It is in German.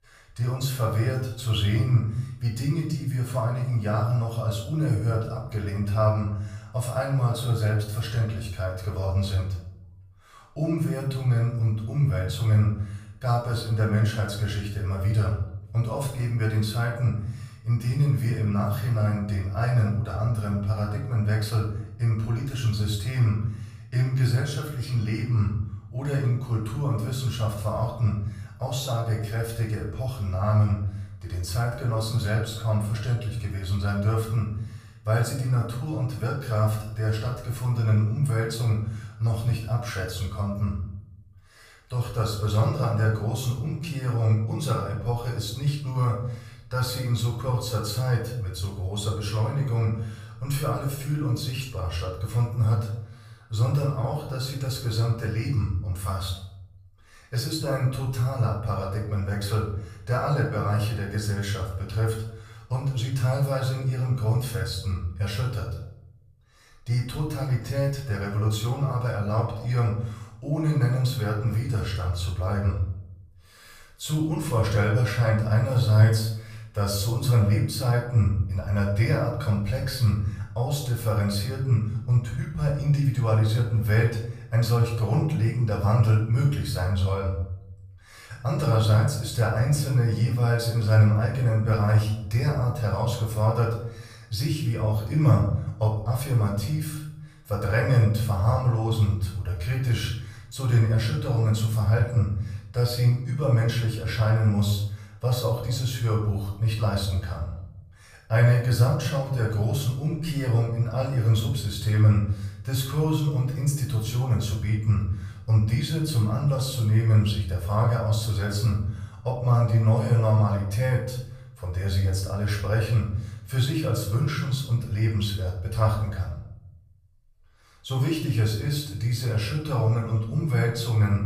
die uns verwehrt zu sehen, wie Dinge, die wir vor einigen Jahren noch als unerhört abgelehnt haben, auf einmal zur Selbstverständlichkeit geworden sind. Umwertungen und Umwälzungen gab es in der Menschheitsgeschichte immer wieder, und oft geben wir den Zeiten, in denen wir im Nachhinein den einen oder anderen Paradigmenwechsel im politischen System, im gesellschaftlichen Leben, oder in Kultur und Wissenschaft verorten, aussagekräftige Epochennamen, die den Zeitgenossen selbst kaum verständlich gewesen sein dürften, weil sie die Natur und Wirkkraft der stattgefundenen Umwälzung noch nicht abschätzen konnten. Doch das Besondere an der großen Umkehrung unserer Epoche ist nicht nur, dass sie in so kurzer Zeit mit so großer Beschleunigung und für alle fühl- und sichtbar stattgefunden hat. Sondern auch, dass sie das gesamte Leben umfasst. Es ist ein totaler Paradigmenwechsel, der alle Bereiche der Gesellschaft betrifft und sie teilweise in ihren Grundfesten erschüttert. Die Totalität der Revolution aber erlaubt ihr, ohne nennenswerten Widerstand zu bleiben. Zu unvorstellbar scheint einerseits, dass zu unseren Lebzeiten in einer derart komplexen, ausdifferenzierten und hyperindividualisierten Welt ein solch grundlegender Wandel möglich sein soll. Andererseits ist der Einzelne jeweils in seinem eigenen Bereich derart herausgefordert, sich wie auch immer, ob affirmativ, verdrängend, verharmlosend oder kritisch zu den Erschütterungen zu verhalten, dass sie ihm übermenschlich erscheinen muss, was auch dieses Hörbuch nicht leisten kann. Eine Gesamtschau der großen Umkehrung in all ihren Subsystemen, Diskursen und Institutionen zu bieten und um diese zum Anlass zu nehmen, sich der Frage auszusetzen, ob man die neue Normalität, von der sie jetzt alle sprechen, für sich als wünschens und lebenswert betrachten kann so wichtig es ist diese erschütterungen und umwälzungen